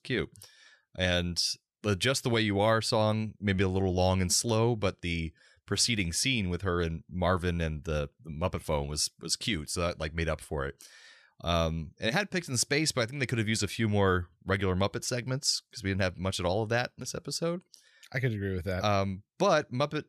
cute. And the Just the Way You Are song, maybe a little long and slow, but the preceding scene with her and Marvin and the, the Muppet phone was was cute, so that like made up for it. Um, and it had pigs in space, but I think they could have used a few more regular Muppet segments because we didn't have much at all of that in this episode. I could agree with that. Um But Muppet,